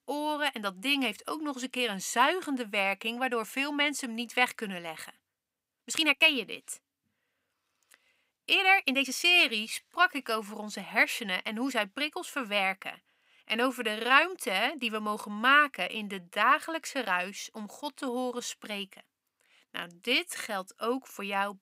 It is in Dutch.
oren. En dat ding heeft ook nog eens een keer een zuigende werking waardoor veel mensen hem niet weg kunnen leggen. Misschien herken je dit. Eerder in deze serie sprak ik over onze hersenen en hoe zij prikkels verwerken. En over de ruimte die we mogen maken in de dagelijkse ruis om God te horen spreken. Nou, dit geldt ook voor jouw